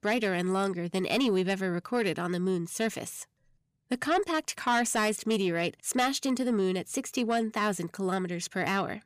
and longer than any we've ever recorded on the moon's surface. The compact, car sized meteorite smashed into the moon at 61,000 kilometers per hour.